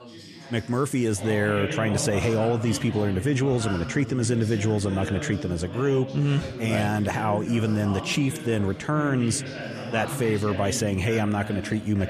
mcmurphy is there trying to say hey all of these people are individuals i'm going to treat them as individuals i'm not going to treat them as a group mm-hmm. and right. how even then the chief then returns that favor by saying hey i'm not going to treat you